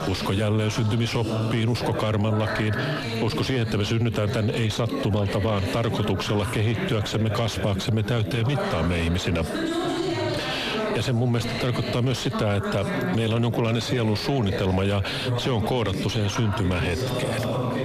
Usko jälleen syntymisoppiin, usko karmanlakiin, usko siihen, että me synnytään tänne ei sattumalta, vaan tarkoituksella kehittyäksemme, kasvaaksemme, täyteen mittaamme ihmisinä. Ja se mun mielestä tarkoittaa myös sitä, että meillä on jonkunlainen sielun suunnitelma ja se on koodattu sen syntymähetkeen